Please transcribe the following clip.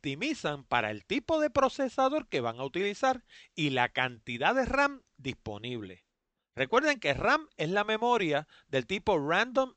para el tipo de procesador que van a utilizar y la cantidad de RAM disponible. Recuerden que RAM es la memoria del tipo Random